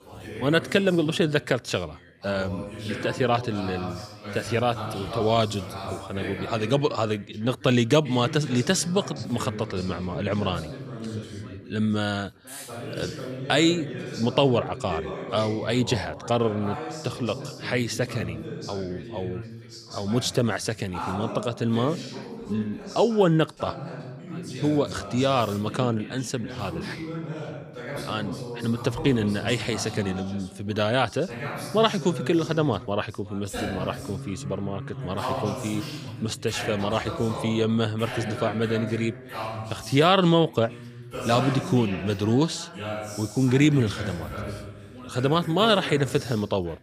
وانا اتكلم قبل شيء تذكرت شغله أم، التاثيرات التاثيرات وتواجد او خلينا نقول هذا قبل هذا النقطه اللي قبل ما تس، اللي تسبق المخطط العمراني. م. لما اي مطور عقاري او اي جهه تقرر ان تخلق حي سكني او او او مجتمع سكني في منطقه ما اول نقطه هو اختيار المكان الانسب لهذا الحي الان احنا متفقين ان اي حي سكني في بداياته ما راح يكون في كل الخدمات ما راح يكون في مسجد ما راح يكون في سوبر ماركت ما راح يكون في مستشفى ما راح يكون في يمه مركز دفاع مدني قريب فاختيار الموقع لابد يكون مدروس ويكون قريب من الخدمات الخدمات ما راح ينفذها المطور